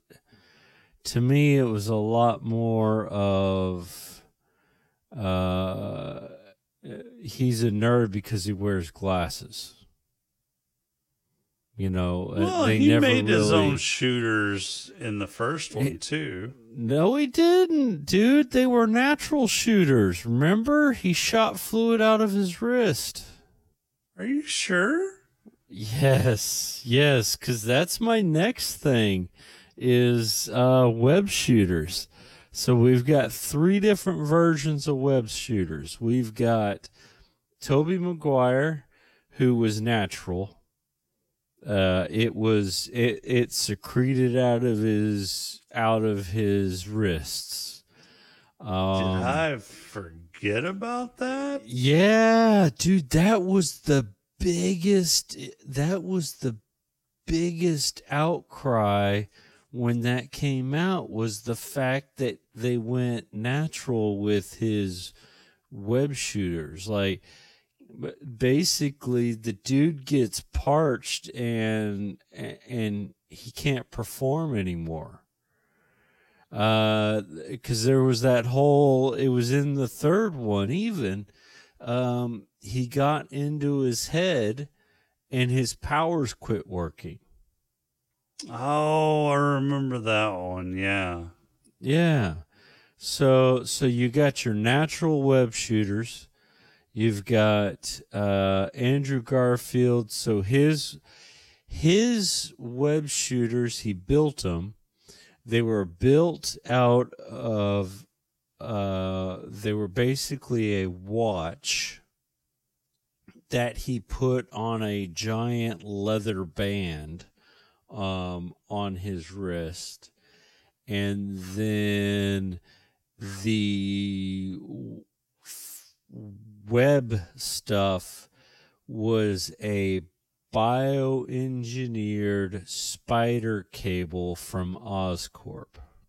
To me, it was a lot more of—he's uh, a nerd because he wears glasses. You know, well, they he never made really, his own shooters in the first one it, too. No, he didn't, dude. They were natural shooters. Remember, he shot fluid out of his wrist. Are you sure? Yes, yes. Because that's my next thing is uh, web shooters. So we've got three different versions of web shooters. We've got Toby Maguire, who was natural. Uh, it was it, it. secreted out of his out of his wrists. Um, Did I forget about that? Yeah, dude. That was the biggest. That was the biggest outcry when that came out. Was the fact that they went natural with his web shooters. Like, basically, the dude gets parched and and he can't perform anymore. Uh, because there was that whole. It was in the third one. Even. Um. He got into his head. And his powers quit working. Oh, I remember that one. Yeah, yeah. So, so you got your natural web shooters. You've got uh, Andrew Garfield. So his his web shooters. He built them. They were built out of. Uh, they were basically a watch that he put on a giant leather band um, on his wrist, and then the web stuff was a bioengineered spider cable from Oscorp.